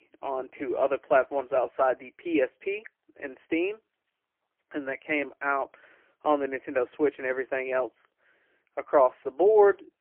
onto other platforms outside the PSP and Steam, and that came out on the Nintendo Switch and everything else across the board.